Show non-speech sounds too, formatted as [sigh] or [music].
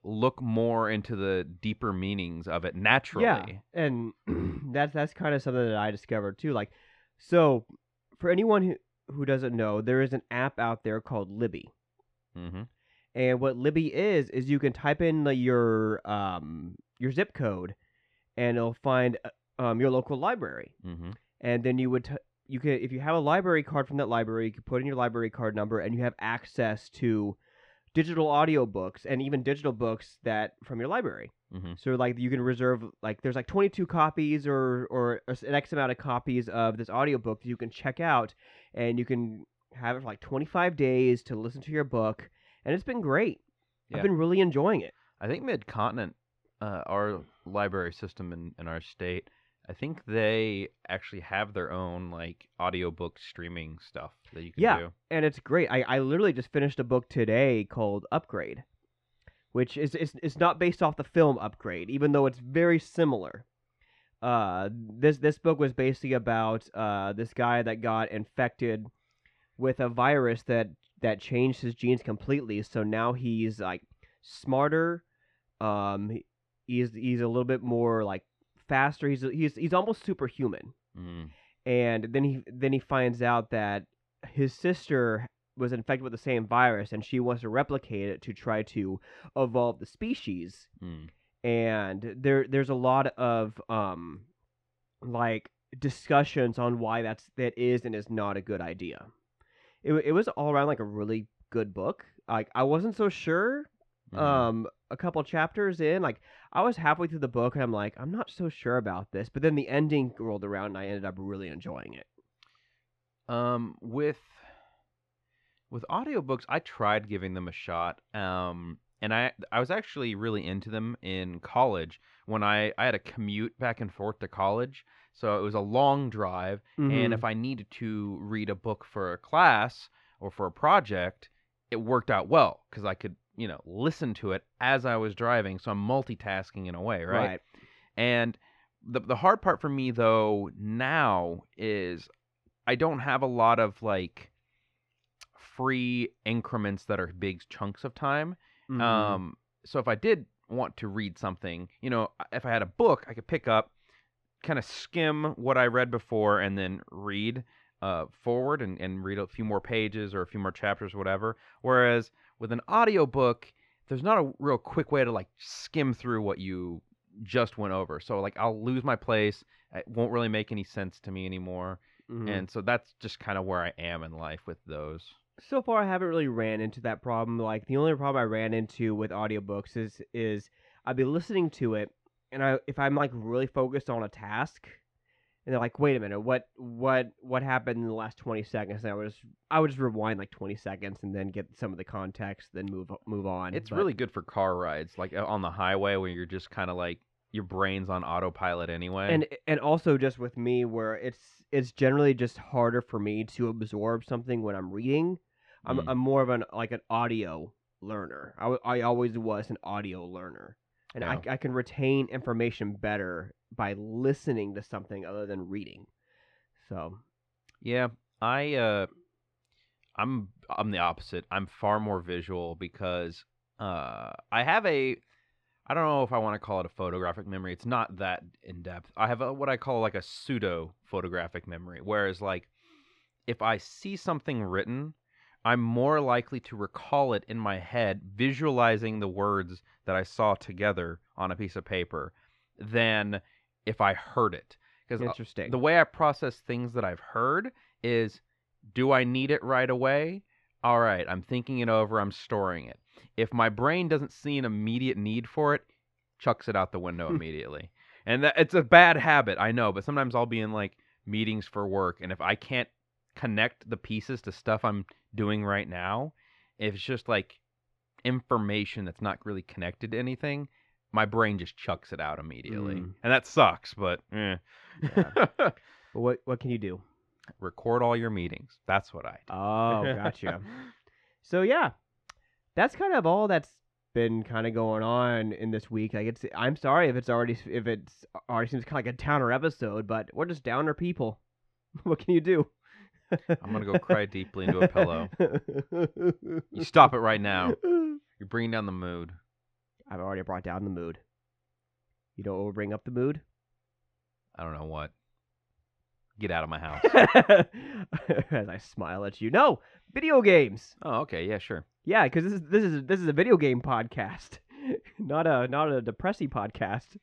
look more into the deeper meanings of it naturally yeah and [clears throat] that's that's kind of something that I discovered too like so for anyone who, who doesn't know there is an app out there called libby mm-hmm and what libby is is you can type in the, your um, your zip code and it'll find um, your local library mm-hmm. and then you, would t- you could if you have a library card from that library you can put in your library card number and you have access to digital audiobooks and even digital books that from your library mm-hmm. so like you can reserve like there's like 22 copies or, or an x amount of copies of this audiobook that you can check out and you can have it for like 25 days to listen to your book and it's been great yeah. i've been really enjoying it i think midcontinent uh, our library system in, in our state i think they actually have their own like audiobook streaming stuff that you can yeah. do. yeah and it's great I, I literally just finished a book today called upgrade which is it's, it's not based off the film upgrade even though it's very similar Uh, this this book was basically about uh this guy that got infected with a virus that, that changed his genes completely, so now he's like smarter, um, he's, he's a little bit more like faster. he's, he's, he's almost superhuman. Mm. And then he, then he finds out that his sister was infected with the same virus and she wants to replicate it to try to evolve the species. Mm. And there, there's a lot of um, like discussions on why that's, that is and is not a good idea. It, it was all around like a really good book like i wasn't so sure um a couple chapters in like i was halfway through the book and i'm like i'm not so sure about this but then the ending rolled around and i ended up really enjoying it um with with audiobooks i tried giving them a shot um and I, I was actually really into them in college when I, I had a commute back and forth to college, so it was a long drive. Mm-hmm. And if I needed to read a book for a class or for a project, it worked out well because I could you know listen to it as I was driving. So I'm multitasking in a way, right? right? And the the hard part for me though now is I don't have a lot of like free increments that are big chunks of time. Mm-hmm. Um, so if I did want to read something, you know, if I had a book, I could pick up, kind of skim what I read before, and then read, uh, forward and and read a few more pages or a few more chapters, or whatever. Whereas with an audio book, there's not a real quick way to like skim through what you just went over. So like, I'll lose my place. It won't really make any sense to me anymore. Mm-hmm. And so that's just kind of where I am in life with those so far i haven't really ran into that problem like the only problem i ran into with audiobooks is is i'd be listening to it and i if i'm like really focused on a task and they're like wait a minute what what what happened in the last 20 seconds and i would just i would just rewind like 20 seconds and then get some of the context then move, move on it's but, really good for car rides like on the highway where you're just kind of like your brain's on autopilot anyway and and also just with me where it's it's generally just harder for me to absorb something when i'm reading I'm, mm. I'm more of an like an audio learner. I, I always was an audio learner, and yeah. I, I can retain information better by listening to something other than reading. So, yeah, I uh, I'm I'm the opposite. I'm far more visual because uh, I have a I don't know if I want to call it a photographic memory. It's not that in depth. I have a, what I call like a pseudo photographic memory. Whereas like, if I see something written i'm more likely to recall it in my head visualizing the words that i saw together on a piece of paper than if i heard it because interesting the way i process things that i've heard is do i need it right away all right i'm thinking it over i'm storing it if my brain doesn't see an immediate need for it, it chucks it out the window [laughs] immediately and that, it's a bad habit i know but sometimes i'll be in like meetings for work and if i can't connect the pieces to stuff i'm Doing right now, if it's just like information that's not really connected to anything, my brain just chucks it out immediately. Mm. And that sucks, but eh. yeah. [laughs] well, what what can you do? Record all your meetings. That's what I do. Oh, gotcha. [laughs] so, yeah, that's kind of all that's been kind of going on in this week. Like it's, I'm i sorry if it's already, if it's already seems kind of like a downer episode, but we're just downer people. [laughs] what can you do? I'm gonna go cry deeply into a pillow. You stop it right now. You're bringing down the mood. I've already brought down the mood. You don't bring up the mood. I don't know what. Get out of my house. [laughs] As I smile at you. No, video games. Oh, okay. Yeah, sure. Yeah, because this is this is this is a video game podcast, not a not a depressing podcast.